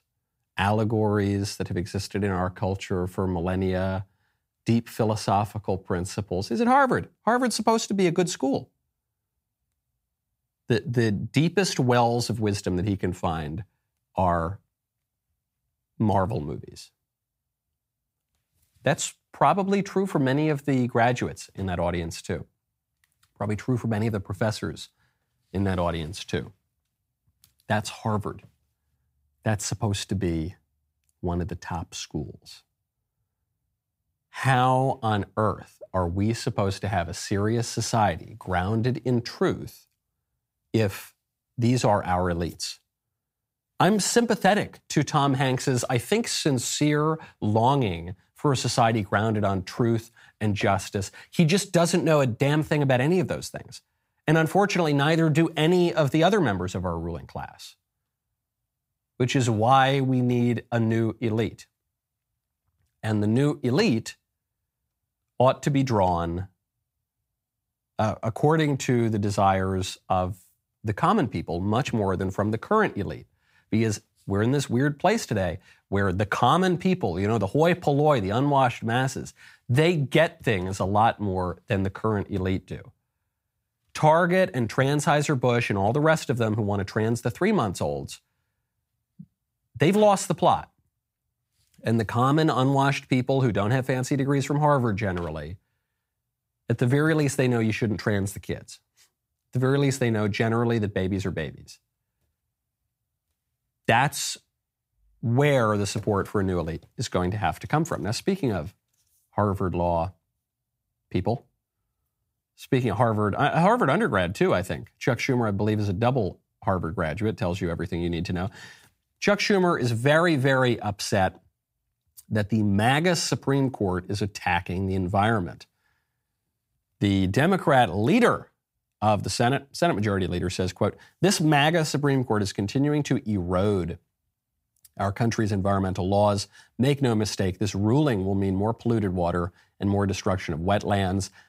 Allegories that have existed in our culture for millennia, deep philosophical principles. Is it Harvard? Harvard's supposed to be a good school. The, the deepest wells of wisdom that he can find are Marvel movies. That's probably true for many of the graduates in that audience, too. Probably true for many of the professors in that audience, too. That's Harvard. That's supposed to be one of the top schools. How on earth are we supposed to have a serious society grounded in truth if these are our elites? I'm sympathetic to Tom Hanks's, I think, sincere longing for a society grounded on truth and justice. He just doesn't know a damn thing about any of those things. And unfortunately, neither do any of the other members of our ruling class. Which is why we need a new elite. And the new elite ought to be drawn uh, according to the desires of the common people much more than from the current elite. Because we're in this weird place today where the common people, you know, the hoi polloi, the unwashed masses, they get things a lot more than the current elite do. Target and Transheiser Bush and all the rest of them who want to trans the three months olds. They've lost the plot. And the common unwashed people who don't have fancy degrees from Harvard generally, at the very least, they know you shouldn't trans the kids. At the very least, they know generally that babies are babies. That's where the support for a new elite is going to have to come from. Now, speaking of Harvard law people, speaking of Harvard, Harvard undergrad too, I think. Chuck Schumer, I believe, is a double Harvard graduate, tells you everything you need to know. Chuck Schumer is very very upset that the MAGA Supreme Court is attacking the environment. The Democrat leader of the Senate, Senate majority leader says, quote, "This MAGA Supreme Court is continuing to erode our country's environmental laws. Make no mistake, this ruling will mean more polluted water and more destruction of wetlands.